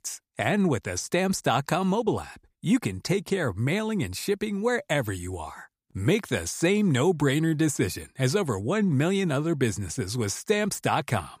and with the Stamps.com mobile app. You can take care of mailing and shipping wherever you are. Make the same no brainer decision as over 1 million other businesses with Stamps.com.